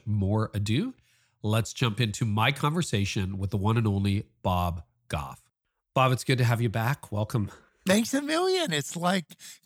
more ado, let's jump into my conversation with the one and only Bob Goff. Bob, it's good to have you back. Welcome. Thanks a million. It's like